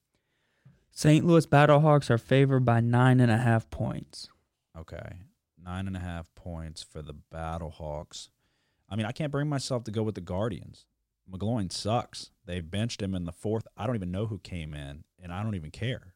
St. Louis Battlehawks are favored by nine and a half points. Okay. Nine and a half points for the Battlehawks. I mean, I can't bring myself to go with the Guardians. McGloin sucks. They benched him in the fourth. I don't even know who came in, and I don't even care.